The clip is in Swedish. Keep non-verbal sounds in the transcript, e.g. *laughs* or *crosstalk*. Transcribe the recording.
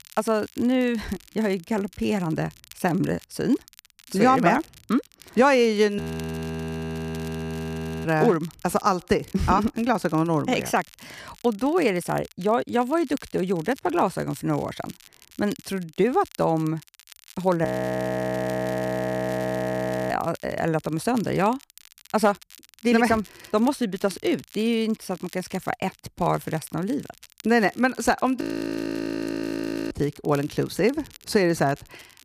alltså, nu jag har ju galopperande sämre syn. Så Jamme. är med. Jag är ju numera glasögonbärare. Orm. Alltså alltid. Ja, en glasögonorm. *laughs* Exakt. Och då är det så här, jag, jag var ju duktig och gjorde ett par glasögon för några år sedan. Men tror du att de håller eller att de är sönder? Ja. Alltså, det är nej, liksom, men... de måste ju bytas ut. Det är ju inte så att man kan skaffa ett par för resten av livet. Nej, nej. Men så här, om du synoptik all inclusive, så är det så här att